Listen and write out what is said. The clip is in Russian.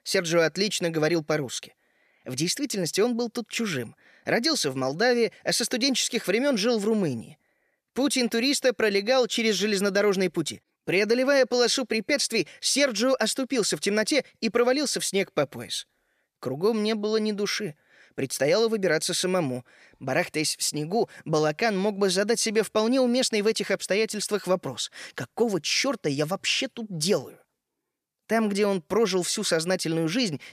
Серджио отлично говорил по-русски. В действительности он был тут чужим. Родился в Молдавии, а со студенческих времен жил в Румынии. Путин туриста пролегал через железнодорожные пути. Преодолевая полосу препятствий, Серджио оступился в темноте и провалился в снег по пояс. Кругом не было ни души. Предстояло выбираться самому. Барахтаясь в снегу, Балакан мог бы задать себе вполне уместный в этих обстоятельствах вопрос. «Какого черта я вообще тут делаю?» Там, где он прожил всю сознательную жизнь,